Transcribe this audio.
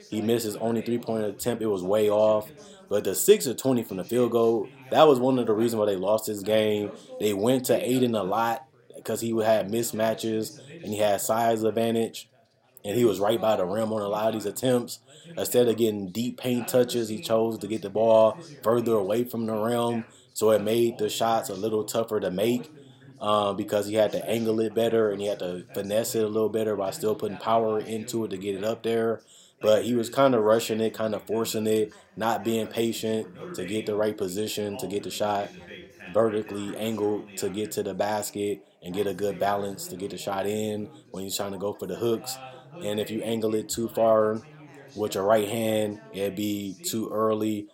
He missed his only three point attempt. It was way off. But the six of twenty from the field goal, that was one of the reasons why they lost this game. They went to Aiden a lot because he would have mismatches and he had size advantage. And he was right by the rim on a lot of these attempts. Instead of getting deep paint touches, he chose to get the ball further away from the rim. So it made the shots a little tougher to make uh, because he had to angle it better and he had to finesse it a little better by still putting power into it to get it up there. But he was kind of rushing it, kind of forcing it, not being patient to get the right position to get the shot vertically angled to get to the basket and get a good balance to get the shot in when he's trying to go for the hooks. And if you angle it too far with your right hand, it'd be too early